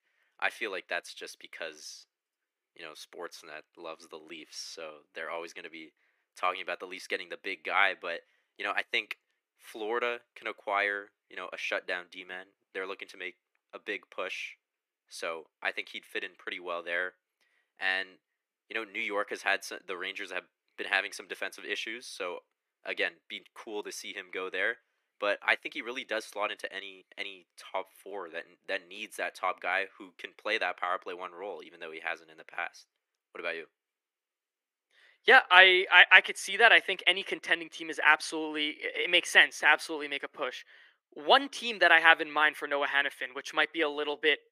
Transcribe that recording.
I feel like that's just because, you know, Sportsnet loves the Leafs, so they're always going to be talking about the least getting the big guy but you know I think Florida can acquire you know a shutdown d-man they're looking to make a big push so I think he'd fit in pretty well there and you know New York has had some the Rangers have been having some defensive issues so again be cool to see him go there but I think he really does slot into any any top four that that needs that top guy who can play that power play one role even though he hasn't in the past what about you yeah, I, I I could see that. I think any contending team is absolutely, it makes sense to absolutely make a push. One team that I have in mind for Noah Hannafin, which might be a little bit,